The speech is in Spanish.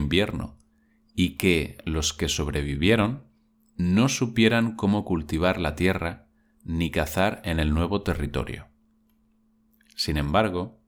y que los que sobrevivieron no supieran cómo cultivar la tierra ni cazar en el nuevo territorio. Sin embargo,